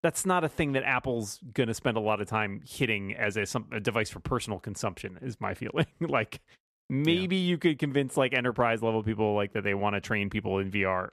that's not a thing that Apple's going to spend a lot of time hitting as a, some, a device for personal consumption. Is my feeling like maybe yeah. you could convince like enterprise level people like that they want to train people in VR.